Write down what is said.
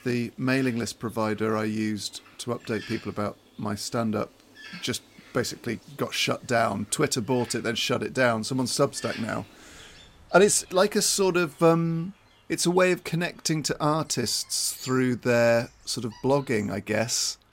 the mailing list provider I used to update people about my stand up just basically got shut down twitter bought it then shut it down someone's substack now and it's like a sort of um it's a way of connecting to artists through their sort of blogging i guess